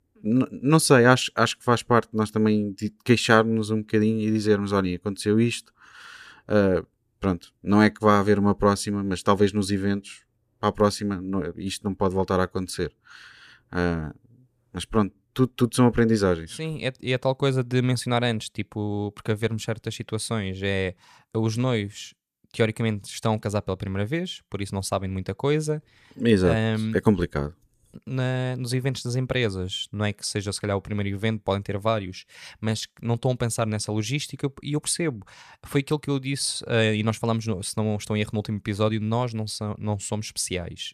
não, não sei, acho, acho que faz parte de nós também queixarmos um bocadinho e dizermos: Olha, aconteceu isto. Uh, pronto, não é que vá haver uma próxima, mas talvez nos eventos, para a próxima, não, isto não pode voltar a acontecer. Uh, mas pronto, tudo, tudo são aprendizagens. Sim, é, e é tal coisa de mencionar antes: tipo, porque havermos certas situações, é os noivos teoricamente estão a casar pela primeira vez, por isso não sabem muita coisa, Exato, um, é complicado. Na, nos eventos das empresas, não é que seja, se calhar, o primeiro evento, podem ter vários, mas não estão a pensar nessa logística e eu percebo. Foi aquilo que eu disse uh, e nós falamos, no, se não estão em erro, no último episódio. Nós não, são, não somos especiais